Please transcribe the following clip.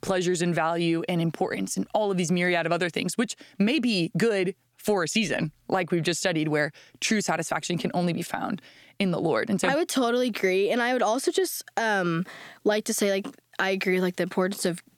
pleasures and value and importance and all of these myriad of other things, which may be good for a season, like we've just studied, where true satisfaction can only be found in the Lord. And so I would totally agree, and I would also just um, like to say like I agree like the importance of